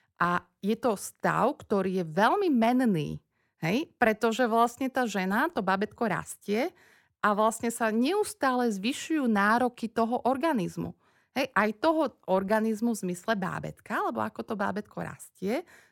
A je to stav, ktorý je veľmi menný, hej? pretože vlastne tá žena, to babetko rastie a vlastne sa neustále zvyšujú nároky toho organizmu. Hej? aj toho organizmu v zmysle bábetka, lebo ako to bábetko rastie,